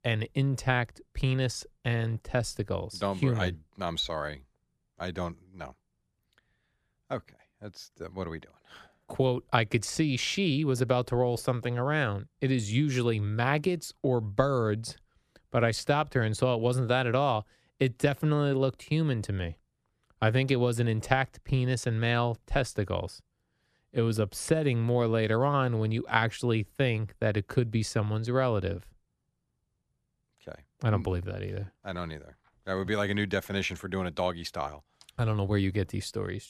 an intact penis and testicles. Don't, I'm sorry. I don't know. Okay. that's the, What are we doing? Quote I could see she was about to roll something around. It is usually maggots or birds, but I stopped her and saw it wasn't that at all. It definitely looked human to me. I think it was an intact penis and male testicles. It was upsetting more later on when you actually think that it could be someone's relative. Okay. I don't believe that either. I don't either. That would be like a new definition for doing a doggy style. I don't know where you get these stories,